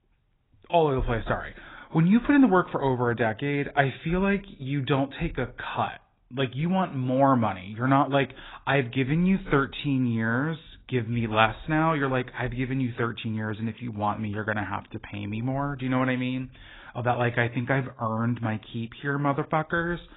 all over the place sorry when you have put in the work for over a decade, I feel like you don't take a cut. Like you want more money. You're not like I've given you 13 years, give me less now. You're like I've given you 13 years, and if you want me, you're gonna have to pay me more. Do you know what I mean? Of that, like I think I've earned my keep here, motherfuckers.